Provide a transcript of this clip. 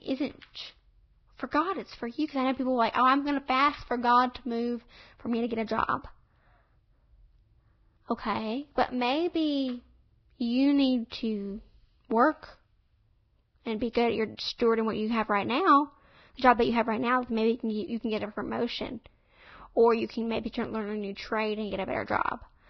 isn't for God; it's for you. Because I know people are like, oh, I'm gonna fast for God to move for me to get a job. Okay, but maybe you need to work and be good at your steward what you have right now, the job that you have right now. Maybe you can you can get a promotion, or you can maybe learn a new trade and get a better job